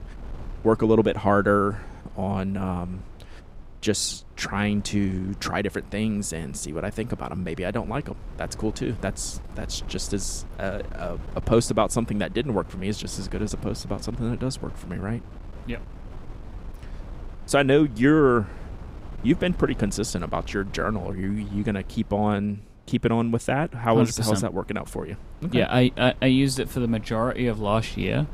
work a little bit harder on. Um, just trying to try different things and see what I think about them. Maybe I don't like them. That's cool too. That's, that's just as a, a, a post about something that didn't work for me is just as good as a post about something that does work for me. Right. Yep. So I know you're, you've been pretty consistent about your journal. Are you, are you going to keep on keeping on with that? How is, is that working out for you? Okay. Yeah. I, I, I used it for the majority of last year.